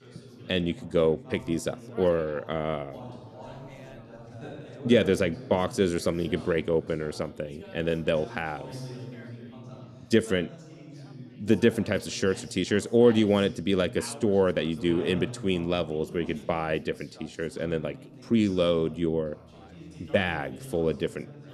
and you could go pick these up, or, um, yeah, there's like boxes or something you could break open or something, and then they'll have different the different types of shirts or t-shirts, or do you want it to be like a store that you do in between levels where you could buy different t-shirts and then like preload your bag full of different